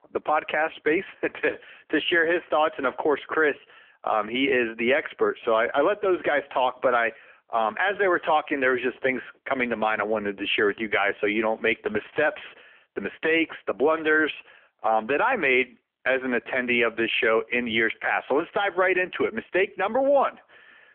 the podcast space to, to share his thoughts. And of course, Chris, um, he is the expert. So I, I let those guys talk, but I, um, as they were talking, there was just things coming to mind I wanted to share with you guys so you don't make the missteps, the mistakes, the blunders um, that I made as an attendee of this show in years past. So let's dive right into it. Mistake number one,